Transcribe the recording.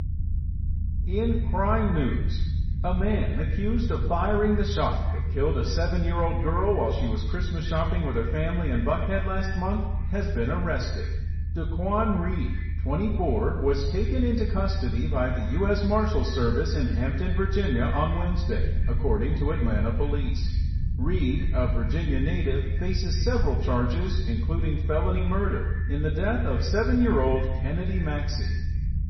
in crime news a man accused of firing the shot that killed a seven-year-old girl while she was christmas shopping with her family in buckhead last month has been arrested Dequan Reed, 24, was taken into custody by the U.S. Marshals Service in Hampton, Virginia on Wednesday, according to Atlanta police. Reed, a Virginia native, faces several charges, including felony murder, in the death of seven year old Kennedy Maxey.